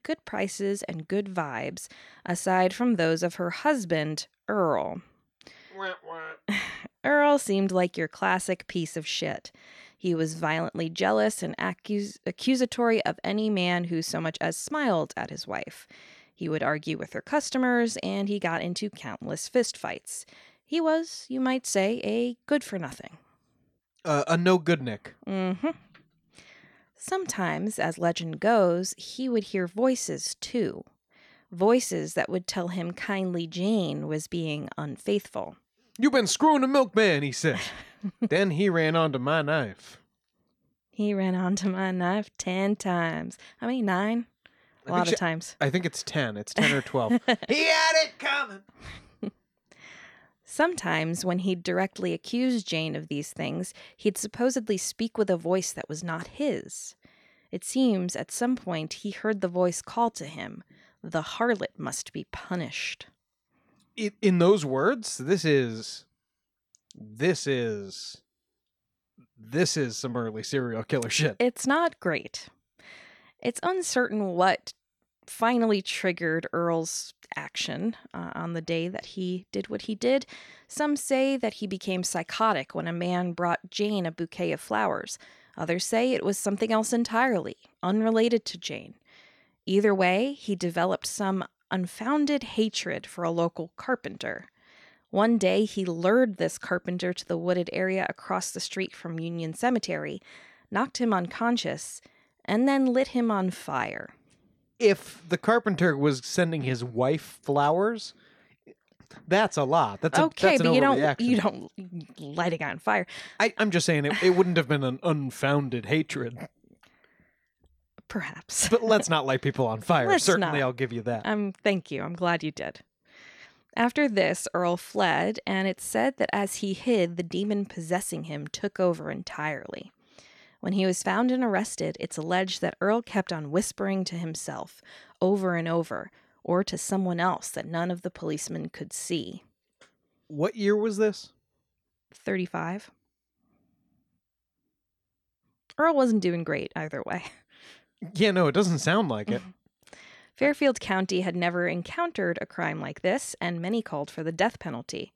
good prices, and good vibes, aside from those of her husband, Earl. What, what? Earl seemed like your classic piece of shit. He was violently jealous and accus- accusatory of any man who so much as smiled at his wife. He would argue with her customers, and he got into countless fistfights. He was, you might say, a good for nothing. Uh, a no good Nick. Mm hmm. Sometimes, as legend goes, he would hear voices too. Voices that would tell him kindly Jane was being unfaithful. You've been screwing the milkman, he said. then he ran onto my knife. He ran onto my knife 10 times. How many? Nine? Let A lot of sh- times. I think it's 10. It's 10 or 12. he had it coming. Sometimes, when he'd directly accuse Jane of these things, he'd supposedly speak with a voice that was not his. It seems at some point he heard the voice call to him, The harlot must be punished. It, in those words, this is. This is. This is some early serial killer shit. It's not great. It's uncertain what. Finally, triggered Earl's action uh, on the day that he did what he did. Some say that he became psychotic when a man brought Jane a bouquet of flowers. Others say it was something else entirely unrelated to Jane. Either way, he developed some unfounded hatred for a local carpenter. One day, he lured this carpenter to the wooded area across the street from Union Cemetery, knocked him unconscious, and then lit him on fire. If the carpenter was sending his wife flowers that's a lot. That's a Okay, that's but a you don't reaction. you don't light it on fire. I, I'm just saying it, it wouldn't have been an unfounded hatred. Perhaps. but let's not light people on fire. Let's Certainly not. I'll give you that. Um, thank you. I'm glad you did. After this, Earl fled, and it's said that as he hid the demon possessing him took over entirely. When he was found and arrested, it's alleged that Earl kept on whispering to himself over and over, or to someone else that none of the policemen could see. What year was this? 35. Earl wasn't doing great either way. Yeah, no, it doesn't sound like it. Fairfield County had never encountered a crime like this, and many called for the death penalty.